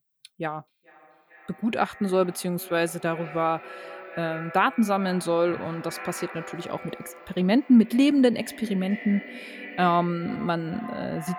ja begutachten soll, beziehungsweise darüber. Daten sammeln soll und das passiert natürlich auch mit Experimenten, mit lebenden Experimenten. Ähm, man äh,